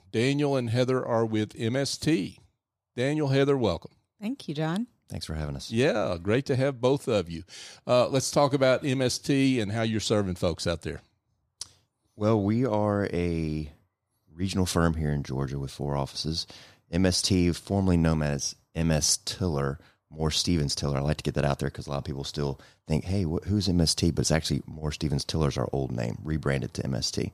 Daniel and Heather are with MST. Daniel, Heather, welcome. Thank you, John. Thanks for having us. Yeah, great to have both of you. Uh, let's talk about MST and how you're serving folks out there. Well, we are a regional firm here in Georgia with four offices. MST, formerly known as MS Tiller, more Stevens Tiller. I like to get that out there because a lot of people still think, hey, wh- who's MST? But it's actually more Stevens Tiller, our old name, rebranded to MST.